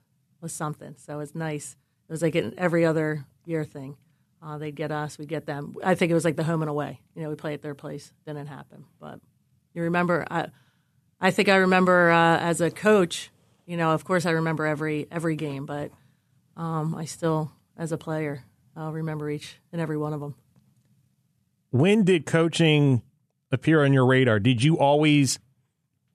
was something. So it was nice. It was like an every other year thing. Uh, they'd get us, we'd get them. I think it was like the home and away. You know, we play at their place. Then it happen, But you remember, I, I think I remember uh, as a coach, you know, of course I remember every, every game, but um, I still, as a player, I'll remember each and every one of them. When did coaching appear on your radar? Did you always.